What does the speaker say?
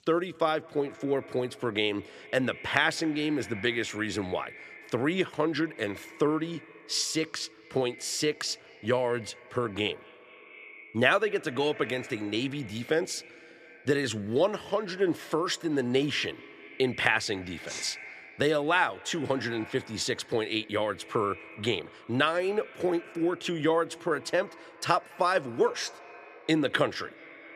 35.4 points per game and the passing game is the biggest reason why 336.6 yards per game now they get to go up against a navy defense that is 101st in the nation in passing defense they allow 256.8 yards per game, 9.42 yards per attempt, top five worst in the country.